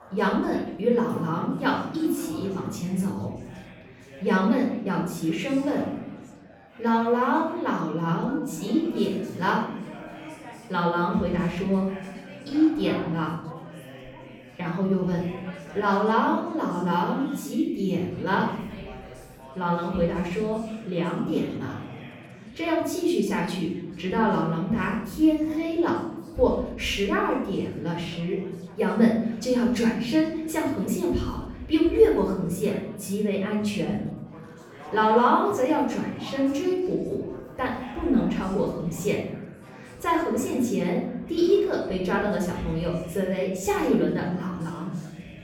羊们与老狼要一起往前走，羊们要齐声问：“老狼，老狼几点了？”老狼回答说：“一点了。”然后又问：“老狼，老狼几点了？”老狼回答说：“两点了。”这样继续下去，直到老狼答“天黑了”或“十二点了”时。羊们就要转身向横线跑，并越过横线，极为安全。老狼则要转身追捕，但不能超过横线。在横线前，第一个被抓到的小朋友，则为下一轮的老狼